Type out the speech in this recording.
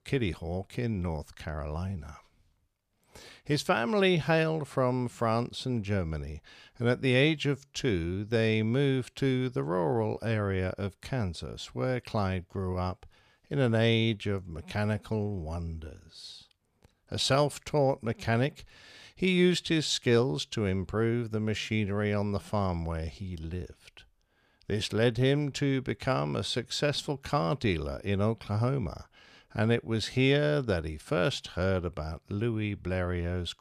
Kitty Hawk in North Carolina. His family hailed from France and Germany, and at the age of two they moved to the rural area of Kansas where Clyde grew up in an age of mechanical wonders. A self-taught mechanic, he used his skills to improve the machinery on the farm where he lived. This led him to become a successful car dealer in Oklahoma, and it was here that he first heard about Louis Bleriot's